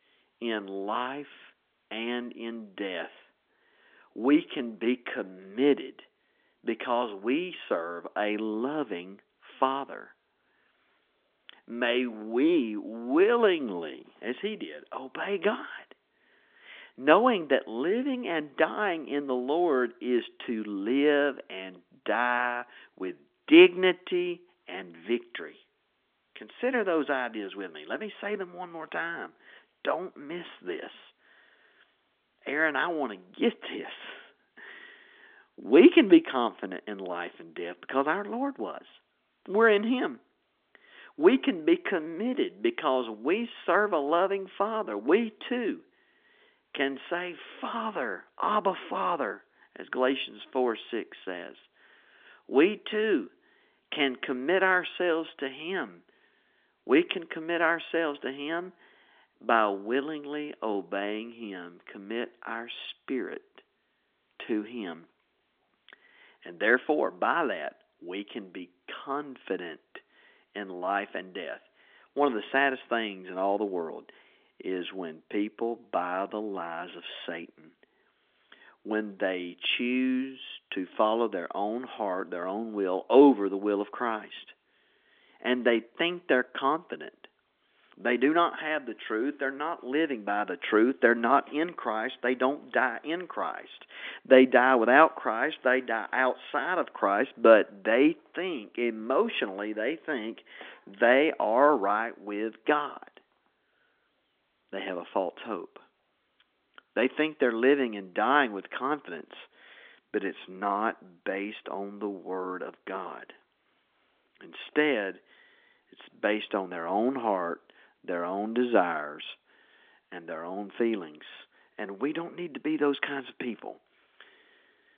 in life and in death. We can be committed because we serve a loving Father. May we willingly, as he did, obey God, knowing that living and dying in the Lord is to live and die with dignity and victory. Consider those ideas with me. Let me say them one more time. Don't miss this. Aaron, I want to get this. We can be confident in life and death because our Lord was, we're in him. We can be committed because we serve a loving Father. We too can say, Father, Abba, Father, as Galatians 4 6 says. We too can commit ourselves to Him. We can commit ourselves to Him by willingly obeying Him, commit our spirit to Him. And therefore, by that, we can be confident. In life and death. One of the saddest things in all the world is when people buy the lies of Satan, when they choose to follow their own heart, their own will, over the will of Christ, and they think they're confident. They do not have the truth. They're not living by the truth. They're not in Christ. They don't die in Christ. They die without Christ. They die outside of Christ. But they think, emotionally, they think they are right with God. They have a false hope. They think they're living and dying with confidence, but it's not based on the Word of God. Instead, it's based on their own heart. Their own desires and their own feelings. And we don't need to be those kinds of people.